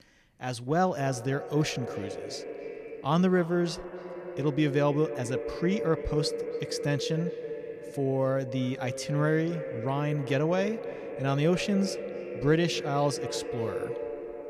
as well as their Ocean Cruises. On the rivers, it'll be available as a pre or post extension for the itinerary Rhine Getaway, and on the oceans British Isles Explorer.